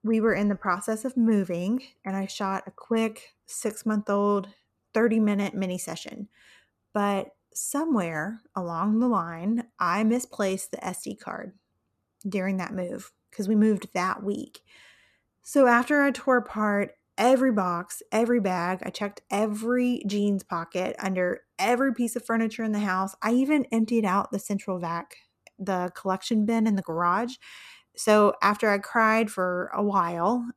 We were in the process of moving, and I shot a quick six month old 30 minute mini session. But somewhere along the line, I misplaced the SD card during that move because we moved that week. So after I tore apart every box, every bag, I checked every jeans pocket under. Every piece of furniture in the house. I even emptied out the central vac, the collection bin in the garage. So after I cried for a while,